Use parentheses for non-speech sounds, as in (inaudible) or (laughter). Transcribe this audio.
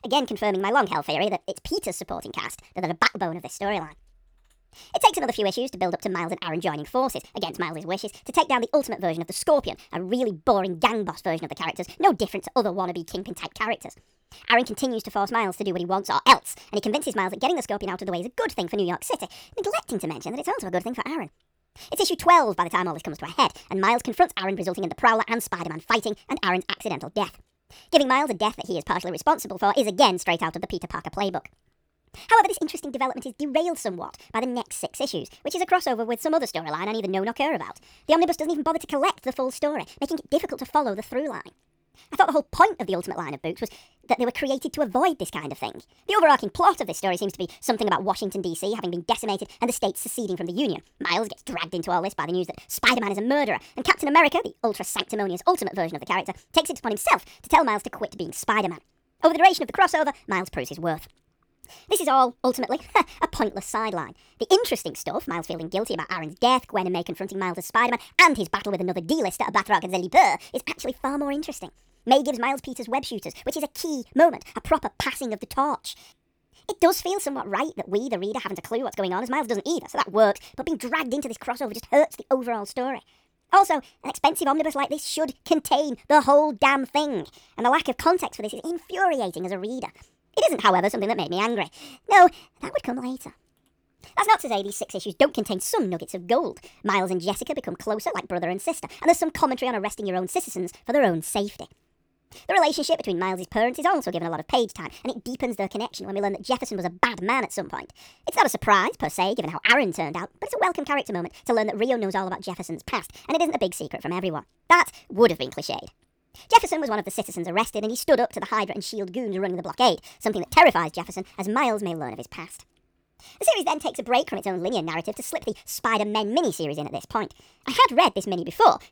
again confirming my long held theory that it's Peter's supporting cast that are the backbone of this storyline it takes another few issues to build up to miles and aaron joining forces against miles's wishes to take down the ultimate version of the scorpion a really boring gang boss version of the characters no different to other wannabe kingpin type characters aaron continues to force miles to do what he wants or else and he convinces miles that getting the scorpion out of the way is a good thing for new york city neglecting to mention that it's also a good thing for aaron it's issue 12 by the time all this comes to a head, and Miles confronts Aaron, resulting in the Prowler and Spider-Man fighting and Aaron's accidental death. Giving Miles a death that he is partially responsible for is again straight out of the Peter Parker playbook. However, this interesting development is derailed somewhat by the next six issues, which is a crossover with some other storyline I neither know nor care about. The omnibus doesn't even bother to collect the full story, making it difficult to follow the through line. I thought the whole point of the Ultimate line of books was that they were created to avoid this kind of thing. The overarching plot of this story seems to be something about Washington D.C. having been decimated and the states seceding from the union. Miles gets dragged into all this by the news that Spider-Man is a murderer and Captain America, the ultra sanctimonious ultimate version of the character, takes it upon himself to tell Miles to quit being Spider-Man. Over the duration of the crossover, Miles proves his worth. This is all, ultimately, (laughs) a pointless sideline. The interesting stuff Miles feeling guilty about Aaron's death, Gwen and May confronting Miles as Spider Man, and his battle with another D-lister, bathrock and Zelipur, is actually far more interesting. May gives Miles Peters web shooters, which is a key moment, a proper passing of the torch. It does feel somewhat right that we, the reader, haven't a clue what's going on, as Miles doesn't either, so that works, but being dragged into this crossover just hurts the overall story. Also, an expensive omnibus like this should contain the whole damn thing, and the lack of context for this is infuriating as a reader. It isn't, however, something that made me angry. No, that would come later that's not to say these six issues don't contain some nuggets of gold miles and jessica become closer like brother and sister and there's some commentary on arresting your own citizens for their own safety the relationship between miles's parents is also given a lot of page time and it deepens their connection when we learn that jefferson was a bad man at some point it's not a surprise, per se, given how Aaron turned out, but it's a welcome character moment to learn that Rio knows all about Jefferson's past, and it isn't a big secret from everyone. That would have been cliched. Jefferson was one of the citizens arrested, and he stood up to the Hydra and Shield goons running the blockade, something that terrifies Jefferson as Miles may learn of his past. The series then takes a break from its own linear narrative to slip the Spider-Man miniseries in at this point. I had read this mini before,